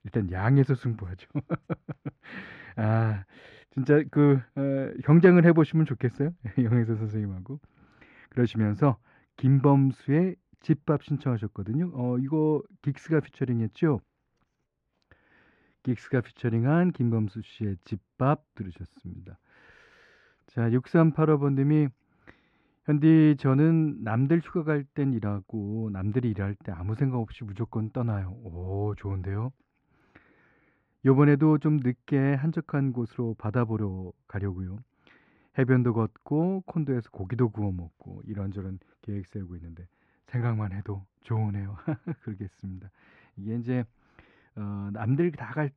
일단 양에서 승부하죠. 아 진짜 그 경쟁을 어, 해보시면 좋겠어요. 영에서 선생님하고 그러시면서 김범수의 집밥 신청하셨거든요. 어 이거 기스가 피처링했죠. 기스가 피처링한 김범수 씨의 집밥 들으셨습니다. 자6 3팔 번님이 현디 저는 남들 휴가 갈땐 일하고 남들이 일할 때 아무 생각 없이 무조건 떠나요. 오 좋은데요. 요번에도 좀 늦게 한적한 곳으로 받아보려 가려고요. 해변도 걷고 콘도에서 고기도 구워 먹고 이런저런 계획 세우고 있는데 생각만 해도 좋으네요. 그렇겠습니다. 이게 이제 어 남들